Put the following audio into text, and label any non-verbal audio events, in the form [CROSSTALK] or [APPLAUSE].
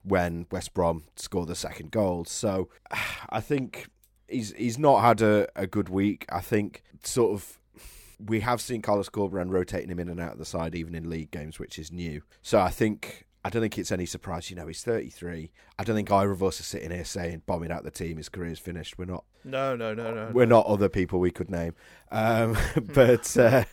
when West Brom scored the second goal. So I think he's he's not had a, a good week. I think sort of we have seen Carlos Corberan rotating him in and out of the side, even in league games, which is new. So I think. I don't think it's any surprise, you know, he's thirty three. I don't think either of us are sitting here saying, bombing out the team, his career's finished. We're not No, no, no, no. We're no, not no. other people we could name. Um, [LAUGHS] but uh,